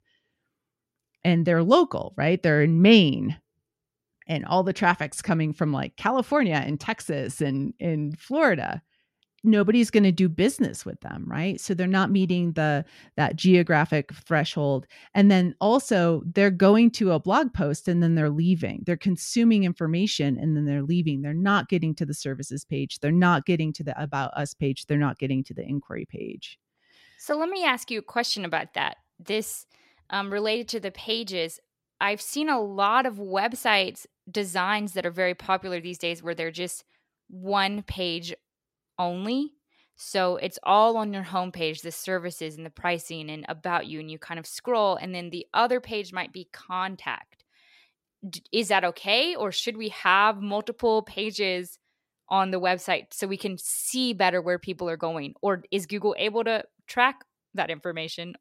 And they're local, right? They're in Maine. And all the traffic's coming from like California and Texas and in Florida. Nobody's going to do business with them, right? So they're not meeting the that geographic threshold. And then also they're going to a blog post and then they're leaving. They're consuming information and then they're leaving. They're not getting to the services page. They're not getting to the about us page. They're not getting to the inquiry page. So let me ask you a question about that. This um, related to the pages. I've seen a lot of websites. Designs that are very popular these days where they're just one page only. So it's all on your homepage, the services and the pricing and about you, and you kind of scroll, and then the other page might be contact. Is that okay? Or should we have multiple pages on the website so we can see better where people are going? Or is Google able to track that information